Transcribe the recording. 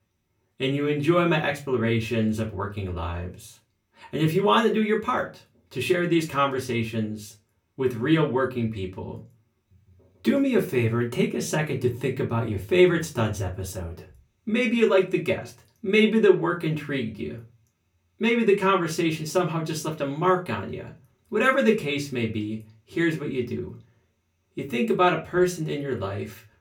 and you enjoy my explorations of working lives, and if you want to do your part to share these conversations, with real working people. Do me a favor and take a second to think about your favorite Studs episode. Maybe you liked the guest. Maybe the work intrigued you. Maybe the conversation somehow just left a mark on you. Whatever the case may be, here's what you do you think about a person in your life